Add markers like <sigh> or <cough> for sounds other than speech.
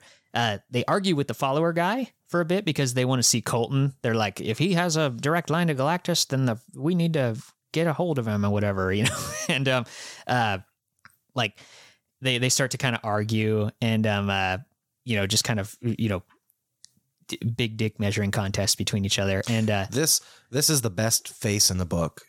uh, they argue with the follower guy for a bit because they want to see Colton. They're like, "If he has a direct line to Galactus, then the, we need to get a hold of him or whatever." You know, <laughs> and um, uh, like they they start to kind of argue and um, uh, you know, just kind of you know, d- big dick measuring contest between each other. And uh, this. This is the best face in the book.